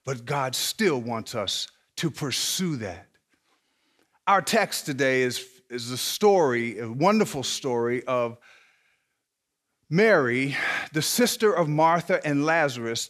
But God still wants us. To pursue that, our text today is, is a story, a wonderful story of Mary, the sister of Martha and Lazarus,